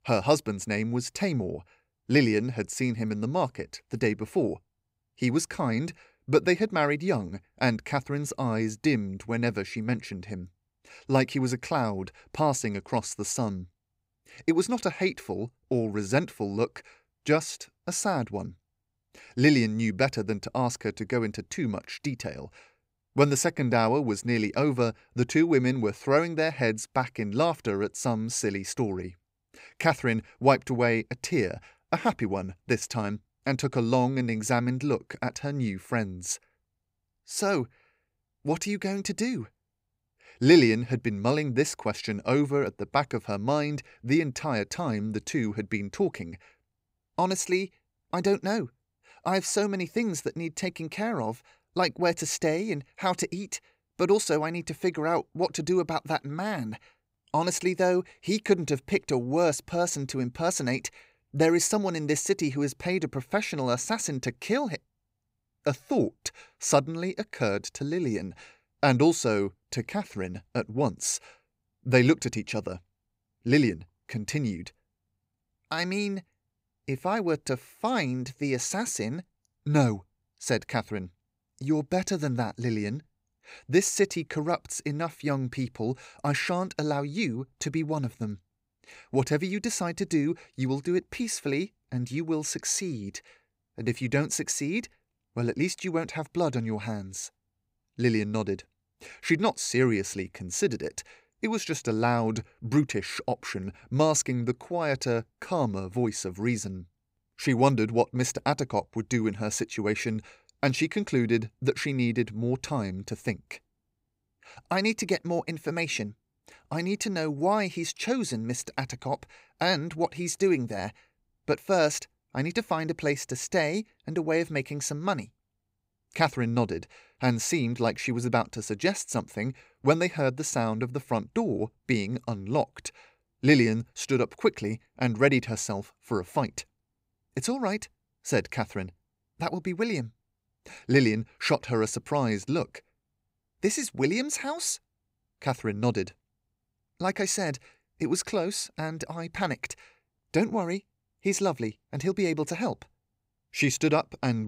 Her husband's name was Tamor. Lillian had seen him in the market the day before. He was kind, but they had married young and Catherine's eyes dimmed whenever she mentioned him, like he was a cloud passing across the sun. It was not a hateful or resentful look, just a sad one. Lillian knew better than to ask her to go into too much detail, when the second hour was nearly over, the two women were throwing their heads back in laughter at some silly story. Catherine wiped away a tear, a happy one this time, and took a long and examined look at her new friends. So, what are you going to do? Lillian had been mulling this question over at the back of her mind the entire time the two had been talking. Honestly, I don't know. I have so many things that need taking care of. Like where to stay and how to eat, but also I need to figure out what to do about that man. Honestly, though, he couldn't have picked a worse person to impersonate. There is someone in this city who has paid a professional assassin to kill him. A thought suddenly occurred to Lillian, and also to Catherine at once. They looked at each other. Lillian continued, I mean, if I were to find the assassin. No, said Catherine you're better than that lillian this city corrupts enough young people i shan't allow you to be one of them whatever you decide to do you will do it peacefully and you will succeed and if you don't succeed well at least you won't have blood on your hands. lillian nodded she'd not seriously considered it it was just a loud brutish option masking the quieter calmer voice of reason she wondered what mr addercott would do in her situation and she concluded that she needed more time to think i need to get more information i need to know why he's chosen mr attacopp and what he's doing there but first i need to find a place to stay and a way of making some money. catherine nodded and seemed like she was about to suggest something when they heard the sound of the front door being unlocked lillian stood up quickly and readied herself for a fight it's all right said catherine that will be william. Lillian shot her a surprised look. This is William's house? Catherine nodded. Like I said, it was close, and I panicked. Don't worry, he's lovely, and he'll be able to help. She stood up and